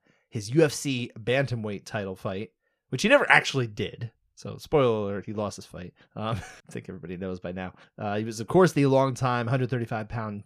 his UFC bantamweight title fight, which he never actually did. So, spoiler alert, he lost his fight. Um, I think everybody knows by now. Uh, he was, of course, the long time 135 pound